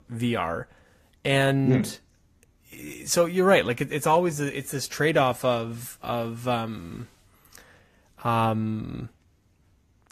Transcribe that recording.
vr and mm so you're right like it's always a, it's this trade-off of of um um